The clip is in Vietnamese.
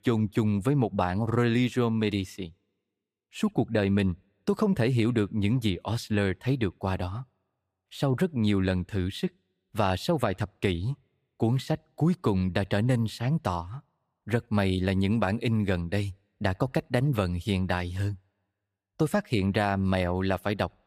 chôn chung với một bản Religio Medici. Suốt cuộc đời mình, tôi không thể hiểu được những gì Osler thấy được qua đó. Sau rất nhiều lần thử sức và sau vài thập kỷ, cuốn sách cuối cùng đã trở nên sáng tỏ. Rất may là những bản in gần đây đã có cách đánh vận hiện đại hơn. Tôi phát hiện ra mẹo là phải đọc